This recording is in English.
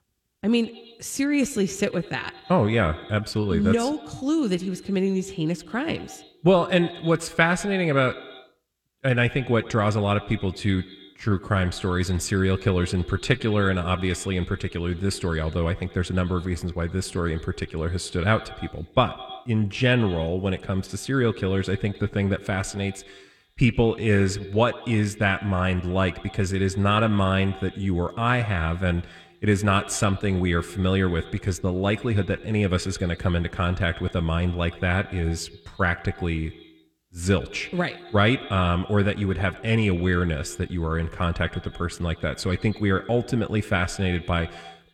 i mean seriously sit with that oh yeah absolutely That's... no clue that he was committing these heinous crimes well and what's fascinating about and i think what draws a lot of people to True crime stories and serial killers in particular, and obviously in particular this story, although I think there's a number of reasons why this story in particular has stood out to people. But in general, when it comes to serial killers, I think the thing that fascinates people is what is that mind like? Because it is not a mind that you or I have, and it is not something we are familiar with. Because the likelihood that any of us is going to come into contact with a mind like that is practically zilch right right um or that you would have any awareness that you are in contact with a person like that so i think we are ultimately fascinated by